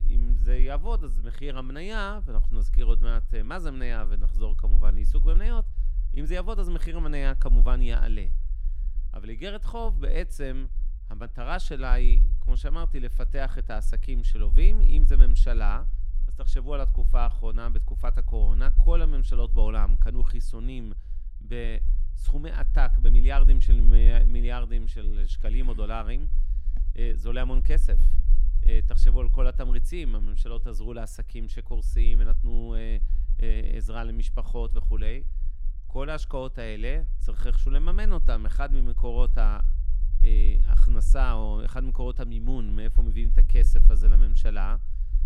אם זה יעבוד, אז מחיר המנייה, ואנחנו נזכיר עוד מעט מה זה מנייה ונחזור כמובן לעיסוק במניות, אם זה יעבוד, אז מחיר המנייה כמובן יעלה. אבל איגרת חוב בעצם... המטרה שלה היא, כמו שאמרתי, לפתח את העסקים שלווים. אם זה ממשלה, אז תחשבו על התקופה האחרונה, בתקופת הקורונה, כל הממשלות בעולם קנו חיסונים בסכומי עתק, במיליארדים של מיליארדים של שקלים או דולרים. זה עולה המון כסף. תחשבו על כל התמריצים, הממשלות עזרו לעסקים שקורסים ונתנו עזרה למשפחות וכולי. כל ההשקעות האלה, צריך איכשהו לממן אותן. אחד ממקורות ה... הכנסה או אחד מקורות המימון, מאיפה מביאים את הכסף הזה לממשלה,